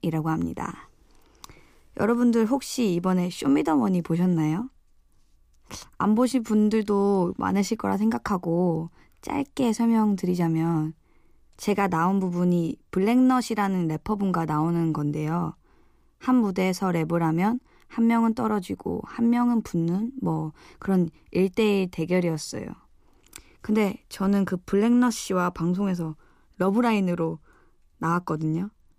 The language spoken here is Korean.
합니다. 여러분들 혹시 이번에 쇼미더머니 보셨나요? 안 보신 분들도 많으실 거라 생각하고 짧게 설명드리자면 제가 나온 부분이 블랙넛이라는 래퍼분과 나오는 건데요. 한 무대에서 랩을 하면 한 명은 떨어지고 한 명은 붙는 뭐 그런 일대일 대결이었어요. 근데 저는 그 블랙넛 씨와 방송에서 러브라인으로 나왔거든요.